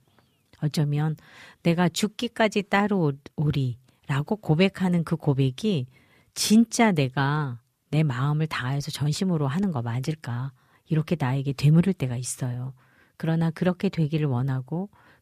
어쩌면 내가 죽기까지 따로 우리라고 고백하는 그 고백이 진짜 내가 내 마음을 다하여서 전심으로 하는 거 맞을까 이렇게 나에게 되물을 때가 있어요. 그러나 그렇게 되기를 원하고